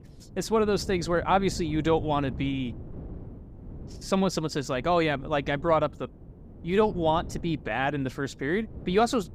it's one of those things where obviously you don't want to be Someone someone says, like, oh yeah, like I brought up the You don't want to be bad in the first period, but you also